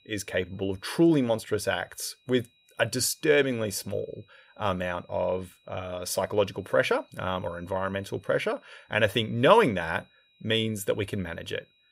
is capable of truly monstrous acts with a disturbingly small amount of uh, psychological pressure um, or environmental pressure. And I think knowing that means that we can manage it.